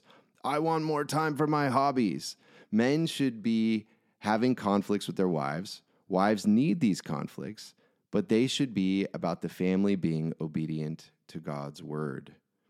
I want more time for my hobbies. Men should be having conflicts with their wives. Wives need these conflicts, but they should be about the family being obedient to God's word.